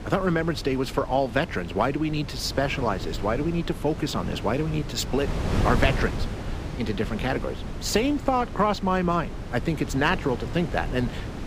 I thought Remembrance Day was for all veterans. Why do we need to specialize this? Why do we need to focus on this? Why do we need to split our veterans into different categories? Same thought crossed my mind. I think it's natural to think that. And,